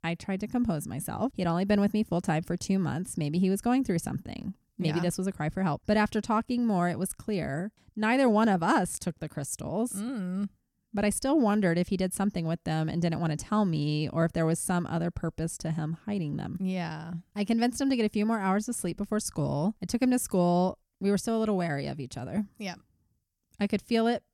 I tried to compose myself. He had only been with me full time for two months. Maybe he was going through something. Maybe yeah. this was a cry for help. But after talking more, it was clear neither one of us took the crystals. Mm but I still wondered if he did something with them and didn't want to tell me or if there was some other purpose to him hiding them. Yeah. I convinced him to get a few more hours of sleep before school. I took him to school. We were still a little wary of each other. Yeah. I could feel it,